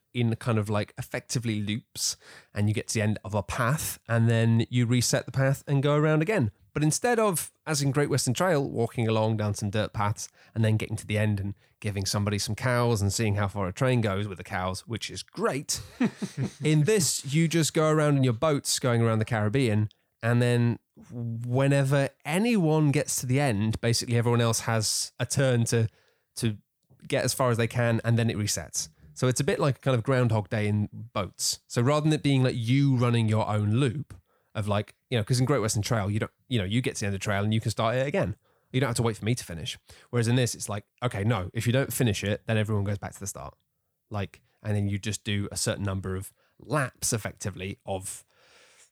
in kind of like effectively loops and you get to the end of a path and then you reset the path and go around again but instead of as in great western trail walking along down some dirt paths and then getting to the end and giving somebody some cows and seeing how far a train goes with the cows which is great in this you just go around in your boats going around the caribbean and then whenever anyone gets to the end basically everyone else has a turn to, to get as far as they can and then it resets so it's a bit like a kind of groundhog day in boats so rather than it being like you running your own loop of, like, you know, because in Great Western Trail, you don't, you know, you get to the end of the trail and you can start it again. You don't have to wait for me to finish. Whereas in this, it's like, okay, no, if you don't finish it, then everyone goes back to the start. Like, and then you just do a certain number of laps, effectively, of